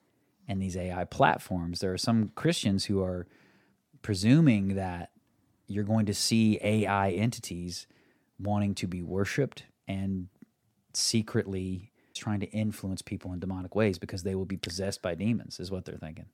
and these ai platforms there are some christians who are presuming that you're going to see ai entities wanting to be worshiped and secretly trying to influence people in demonic ways because they will be possessed by demons is what they're thinking.